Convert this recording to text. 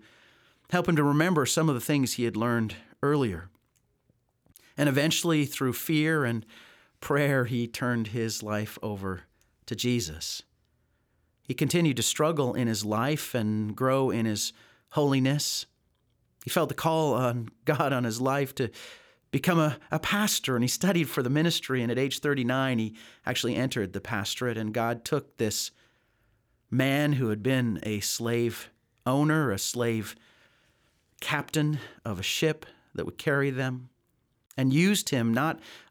help him to remember some of the things he had learned earlier. And eventually, through fear and prayer he turned his life over to jesus he continued to struggle in his life and grow in his holiness he felt the call on god on his life to become a, a pastor and he studied for the ministry and at age 39 he actually entered the pastorate and god took this man who had been a slave owner a slave captain of a ship that would carry them and used him not